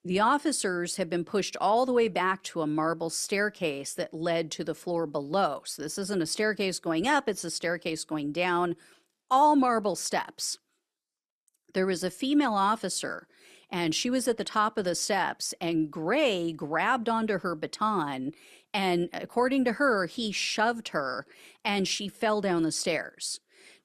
the officers have been pushed all the way back to a marble staircase that led to the floor below so this isn't a staircase going up it's a staircase going down all marble steps there was a female officer and she was at the top of the steps and gray grabbed onto her baton and according to her he shoved her and she fell down the stairs